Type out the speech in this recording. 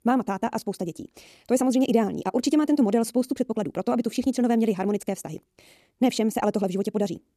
máma, táta a spousta dětí. To je samozřejmě ideální a určitě má tento model spoustu předpokladů pro to, aby tu všichni členové měli harmonické vztahy. Ne všem se ale tohle v životě podaří